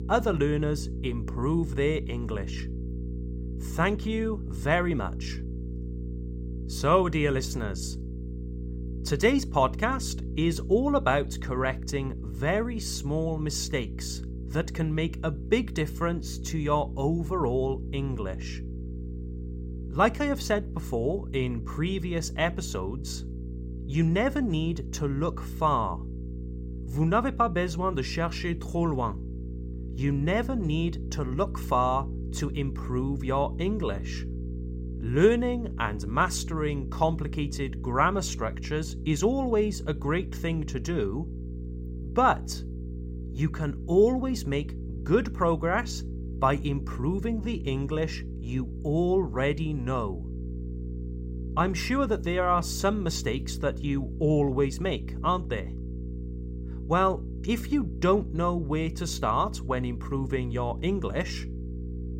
other learners improve their English. Thank you very much. So, dear listeners. Today's podcast is all about correcting very small mistakes that can make a big difference to your overall English. Like I have said before in previous episodes, you never need to look far. Vous n'avez pas besoin de chercher trop loin. You never need to look far to improve your English. Learning and mastering complicated grammar structures is always a great thing to do, but you can always make good progress by improving the English you already know. I'm sure that there are some mistakes that you always make, aren't there? Well, if you don't know where to start when improving your English,